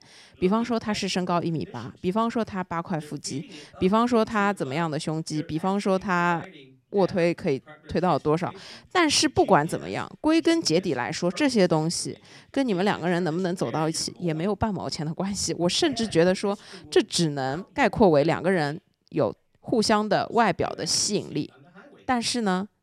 ，比方说他是身高一米八，比方说他八块腹肌，比方说他怎么样的胸肌，比方说他。卧推可以推到多少？但是不管怎么样，归根结底来说，这些东西跟你们两个人能不能走到一起也没有半毛钱的关系。我甚至觉得说，这只能概括为两个人有互相的外表的吸引力。但是呢